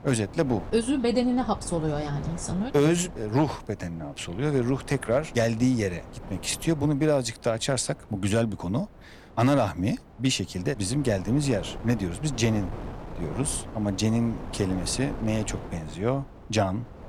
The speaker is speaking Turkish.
özetle bu. Özü bedenine hapsoluyor yani insanı. Öz ruh bedenine hapsoluyor ve ruh tekrar geldiği yere gitmek istiyor. Bunu birazcık daha açarsak bu güzel bir konu. Ana rahmi bir şekilde bizim geldiğimiz yer. Ne diyoruz? Biz cenin diyoruz. Ama cenin kelimesi neye çok benziyor? Can